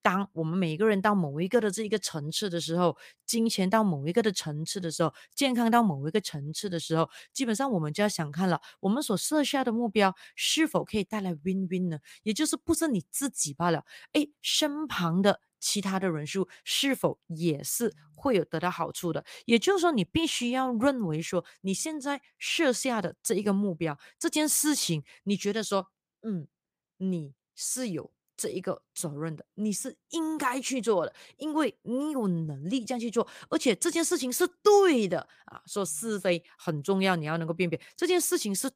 当我们每一个人到某一个的这一个层次的时候，金钱到某一个的层次的时候，健康到某一个层次的时候，基本上我们就要想看了，我们所设下的目标是否可以带来 win-win 呢？也就是不是你自己罢了，哎，身旁的。其他的人数是否也是会有得到好处的？也就是说，你必须要认为说，你现在设下的这一个目标，这件事情，你觉得说，嗯，你是有。这一个责任的，你是应该去做的，因为你有能力这样去做，而且这件事情是对的啊。说是非很重要，你要能够辨别这件事情是